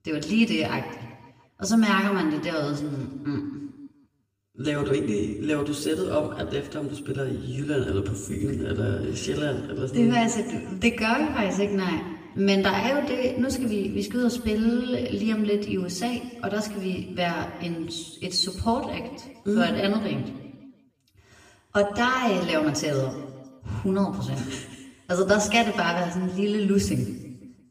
Det jo lige det, agtigt. Og så mærker man det derude sådan, mm. Laver du egentlig, laver du sættet om alt efter, om du spiller i Jylland, eller på Fyn, eller i Sjælland, eller sådan noget? Det, det gør vi faktisk ikke, nej. Men der er jo det, nu skal vi, vi skyder og spille lige om lidt i USA, og der skal vi være en, et support act for mm. et andet band. Og der laver man sættet om. 100 procent. altså der skal det bare være sådan en lille lussing.